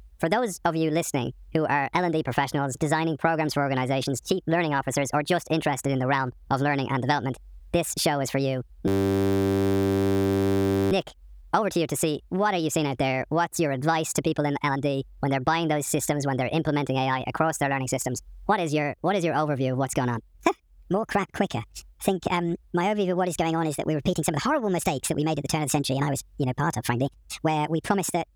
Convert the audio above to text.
for those of you listening who are l&d professionals, designing programs for organizations, chief learning officers, or just interested in the realm of learning and development, this show is for you. nick, over to you to see what are you seeing out there? what's your advice to people in l&d? when they're buying those systems when they're implementing ai across their learning systems what is your what is your overview of what's going on huh. more crap quicker i think um, my overview of what is going on is that we're repeating some of the horrible mistakes that we made at the turn of the century and i was you know part of frankly where we promised that